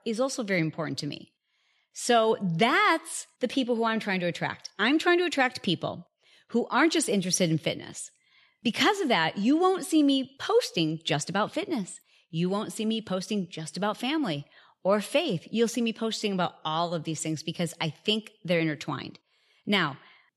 is also very important to me. So that's the people who I'm trying to attract. I'm trying to attract people who aren't just interested in fitness. Because of that, you won't see me posting just about fitness. You won't see me posting just about family or faith. You'll see me posting about all of these things because I think they're intertwined. Now,